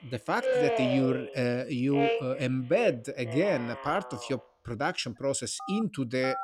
the fact that you're, uh, you you uh, embed again a part of your production process into the